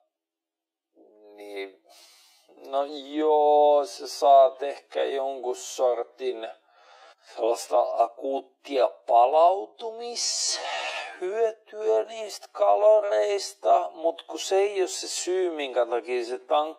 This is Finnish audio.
niin no joo, se saat ehkä jonkun sortin sellaista akuuttia palautumishyötyä niistä kaloreista, mutta kun se ei ole se syy, minkä takia se